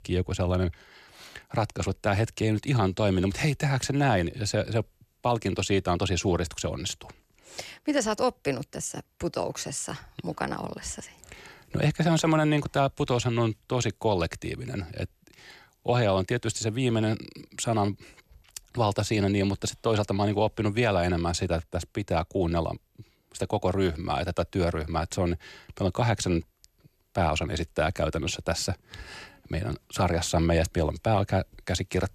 joku sellainen ratkaisu, että tämä hetki ei nyt ihan toiminut, mutta hei tehdäänkö se näin se, se palkinto siitä on tosi suuri, kun se onnistuu. Mitä sä oot oppinut tässä putouksessa mukana ollessasi? No ehkä se on semmoinen, niin kuin tämä putous on tosi kollektiivinen. Et on tietysti se viimeinen sanan valta siinä, niin, mutta sitten toisaalta mä oon niin oppinut vielä enemmän sitä, että tässä pitää kuunnella sitä koko ryhmää ja tätä työryhmää. Et se on, meillä kahdeksan pääosan esittäjä käytännössä tässä meidän sarjassamme. Ja meillä on